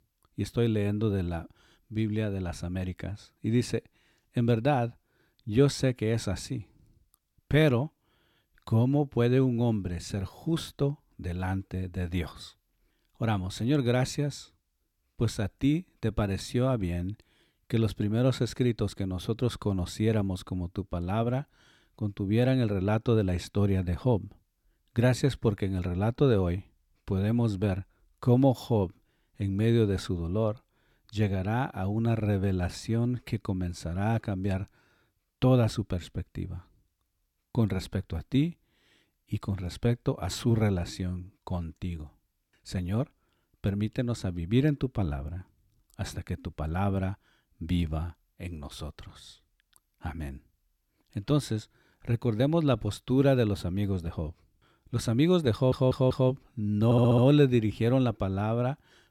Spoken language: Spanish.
Y estoy leyendo de la Biblia de las Américas. Y dice: En verdad, yo sé que es así, pero ¿cómo puede un hombre ser justo? delante de Dios. Oramos, Señor, gracias, pues a ti te pareció a bien que los primeros escritos que nosotros conociéramos como tu palabra contuvieran el relato de la historia de Job. Gracias porque en el relato de hoy podemos ver cómo Job, en medio de su dolor, llegará a una revelación que comenzará a cambiar toda su perspectiva. Con respecto a ti, y con respecto a su relación contigo, señor, permítenos a vivir en tu palabra, hasta que tu palabra viva en nosotros. Amén. Entonces recordemos la postura de los amigos de Job. Los amigos de Job no le dirigieron la palabra